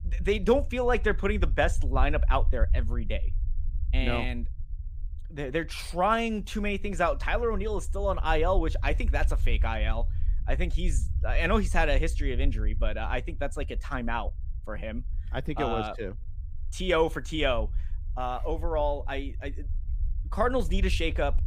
they don't feel like they're putting the best lineup out there every day, and no. they're, they're trying too many things out. Tyler O'Neill is still on IL, which I think that's a fake IL. I think he's—I know he's had a history of injury, but uh, I think that's like a timeout for him. I think it uh, was too. To for to, uh, overall I. I Cardinals need a shake-up